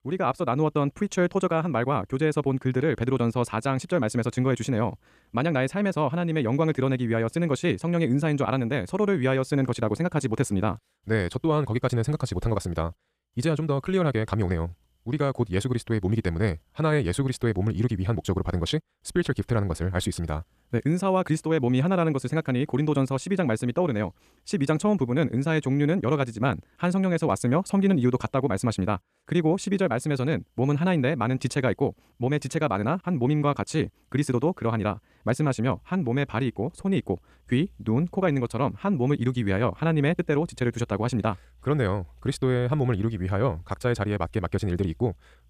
우리가 앞서 나누었던 프리철 토저가 한 말과 교제에서 본 글들을 베드로전서 4장 10절 말씀에서 증거해 주시네요. 만약 나의 삶에서 하나님의 영광을 드러내기 위하여 쓰는 것이 성령의 은사인 줄 알았는데 서로를 위하여 쓰는 것이라고 생각하지 못했습니다. 네, 저 또한 거기까지는 생각하지 못한 것 같습니다. 이제야 좀더 클리어하게 감이 오네요. 우리가 곧 예수 그리스도의 몸이기 때문에 하나의 예수 그리스도의 몸을 이루기 위한 목적으로 받은 것이 스피릿셜 기프트라는 것을 알수 있습니다. 네, 은사와 그리스도의 몸이 하나라는 것을 생각하니 고린도전서 12장 말씀이 떠오르네요. 12장 처음 부분은 은사의 종류는 여러 가지지만 한 성령에서 왔으며 섬기는 이유도 같다고 말씀하십니다. 그리고 12절 말씀에서는 몸은 하나인데 많은 지체가 있고 몸의 지체가 많으나 한 몸임과 같이 그리스도도 그러하니라. 말씀하시며 한 몸에 발이 있고 손이 있고 귀 눈, 코가 있는 것처럼 한 몸을 이루기 위하여 하나님의 뜻대로 지체를 두셨다고 하십니다. 그렇네요. 그리스도의 한 몸을 이루기 위하여 각자의 자리에 맞게 맡겨진 일들이 있고,